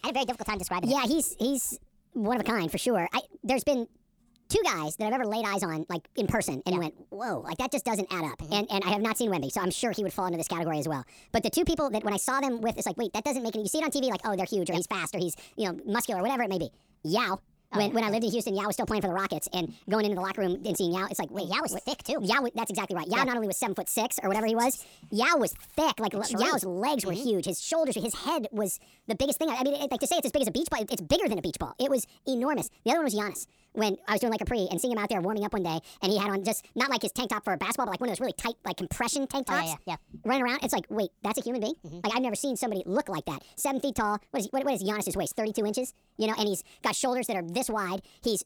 I had a very difficult time describing yeah, him. Yeah, he's he's one of a kind for sure. I there's been two guys that I've ever laid eyes on, like in person, and yeah. went, whoa, like that just doesn't add up. Mm-hmm. And and I have not seen Wemby, so I'm sure he would fall into this category as well but the two people that when i saw them with it's like wait that doesn't make any you see it on tv like oh they're huge or yep. he's fast or he's you know muscular whatever it may be yao oh, when yeah, when yeah. i lived in houston yao was still playing for the rockets and going into the locker room and seeing yao it's like wait and yao was what, thick too yao that's exactly right yao yeah. not only was 7 foot 6 or whatever he was yao was thick like yao's legs mm-hmm. were huge his shoulders his head was the biggest thing, I mean, it, it, like to say it's as big as a beach ball, it, it's bigger than a beach ball. It was enormous. The other one was Giannis when I was doing a pre and seeing him out there warming up one day, and he had on just not like his tank top for basketball, but like one of those really tight like compression tank tops. Oh, yeah, yeah, yeah, Running around, it's like, wait, that's a human being. Mm-hmm. Like I've never seen somebody look like that. Seven feet tall. What is what, what is Giannis's waist? Thirty-two inches. You know, and he's got shoulders that are this wide. He's